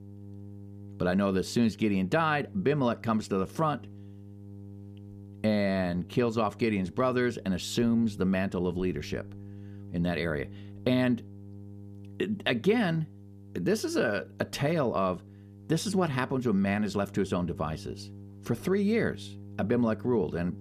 But I know that as soon as Gideon died, Abimelech comes to the front. And kills off Gideon's brothers and assumes the mantle of leadership in that area. And again, this is a, a tale of this is what happens when man is left to his own devices. For three years, Abimelech ruled, and